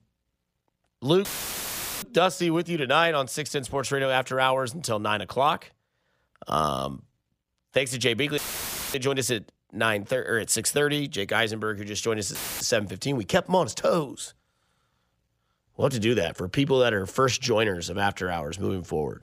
Luke Dusty with you tonight on 610 Sports Radio after hours until 9 o'clock. Um, thanks to Jay Beakley who joined us at 930 or at 6 30. Jake Eisenberg, who just joined us at 7 15. We kept him on his toes. We we'll want to do that for people that are first joiners of after hours moving